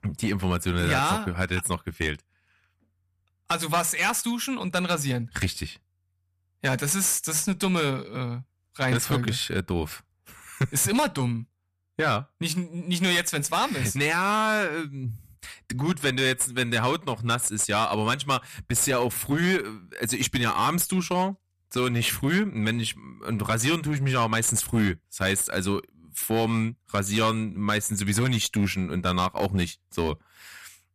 Die Information ja. noch, hat jetzt noch gefehlt. Also war es erst duschen und dann rasieren. Richtig. Ja, das ist, das ist eine dumme äh, Reihenfolge. Das ist wirklich äh, doof. Ist immer dumm. ja. Nicht, nicht nur jetzt, wenn's warm ist. Naja, gut, wenn du jetzt, wenn der Haut noch nass ist, ja, aber manchmal bist du ja auch früh. Also ich bin ja abends Duscher, so nicht früh. Und, wenn ich, und rasieren tue ich mich auch meistens früh. Das heißt also, vorm Rasieren meistens sowieso nicht duschen und danach auch nicht. So.